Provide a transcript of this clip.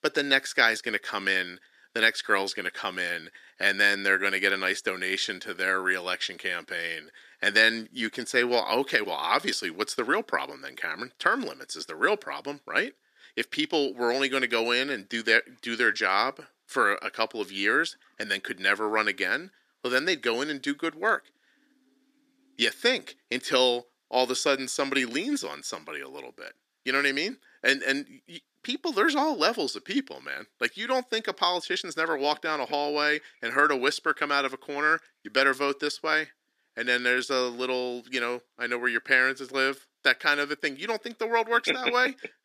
but the next guy is going to come in the next girl is going to come in and then they're going to get a nice donation to their reelection campaign. And then you can say, well, okay, well obviously what's the real problem. Then Cameron term limits is the real problem, right? If people were only going to go in and do their do their job for a couple of years and then could never run again, well then they'd go in and do good work. You think until all of a sudden somebody leans on somebody a little bit, you know what I mean? And, and y- people there's all levels of people man like you don't think a politician's never walked down a hallway and heard a whisper come out of a corner you better vote this way and then there's a little you know i know where your parents live that kind of a thing you don't think the world works that way